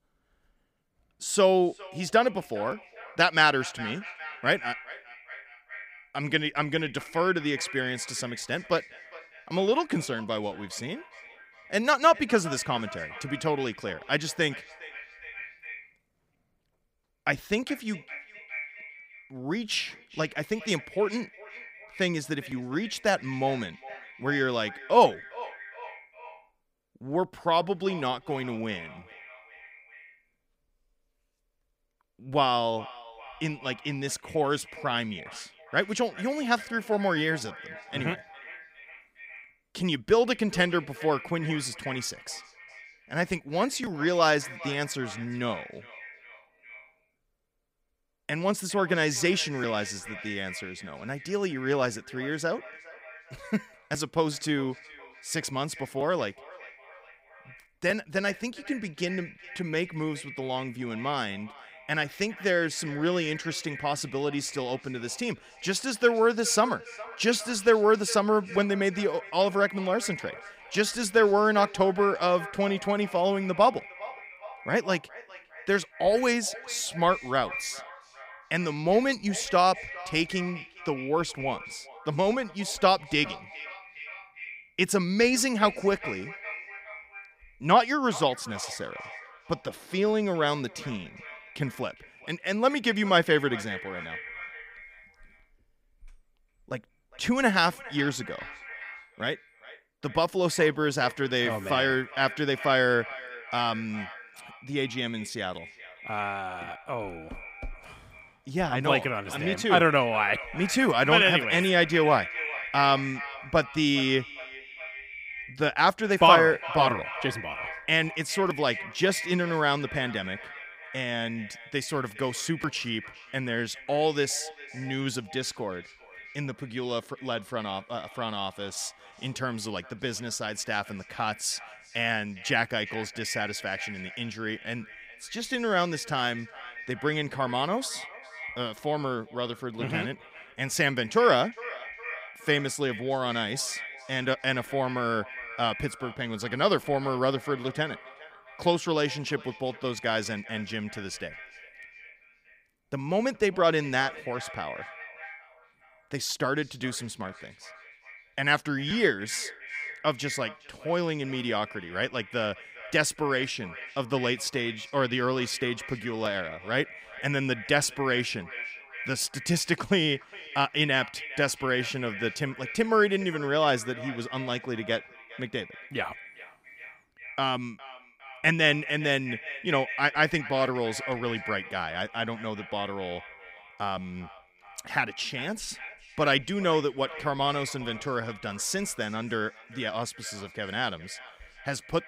So he's done it before. That matters to me, right? I, I'm gonna I'm gonna defer to the experience to some extent, but I'm a little concerned by what we've seen and not not because of this commentary to be totally clear. I just think I think if you reach like I think the important thing is that if you reach that moment, where you're like, "Oh, we're probably not going to win while in like in this core's prime years, right which you only have three or four more years of them anyway. Mm-hmm. can you build a contender before Quinn Hughes is 26 and I think once you realize that the answer is no, and once this organization realizes that the answer is no, and ideally you realize it three years out As opposed to six months before, like, then then I think you can begin to, to make moves with the long view in mind. And I think there's some really interesting possibilities still open to this team, just as there were this summer, just as there were the summer when they made the Oliver Ekman Larson trade, just as there were in October of twenty twenty following the bubble. Right? Like, there's always smart routes. And the moment you stop taking the worst ones, the moment you stop digging. It's amazing how quickly—not your results necessarily—but the feeling around the team can flip. And and let me give you my favorite example right now. Like two and a half years ago, right? The Buffalo Sabers after, oh, after they fire after they fire the AGM in Seattle. Uh, oh, yeah, I'm I know. On his name. Me too. I don't know why. Me too. I don't but have anyways. any idea why. Um, but the the after they Bot- fire botterell Bot- Bot- Bot- jason botterell and it's sort of like just in and around the pandemic and they sort of go super cheap and there's all this news of discord in the pagula f- led front, op- uh, front office in terms of like the business side staff and the cuts and jack Eichel's dissatisfaction and in the injury and it's just in and around this time they bring in carmanos a former rutherford lieutenant mm-hmm. and sam ventura famously of war on ice and uh, and a former uh, Pittsburgh Penguins, like another former Rutherford lieutenant, close relationship with both those guys and and Jim to this day. The moment they brought in that horsepower, they started to do some smart things. And after years of just like toiling in mediocrity, right? Like the desperation of the late stage or the early stage Pagula era, right? And then the desperation, the statistically uh, inept desperation of the Tim, like Tim Murray didn't even realize that he was unlikely to get. McDavid. Yeah. Um and then and then, you know, I, I think Botterill's a really bright guy. I, I don't know that Botterill um, had a chance, but I do know that what Carmanos and Ventura have done since then under the auspices of Kevin Adams has put